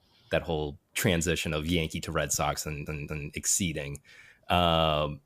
that whole transition of Yankee to Red Sox and exceeding. Um,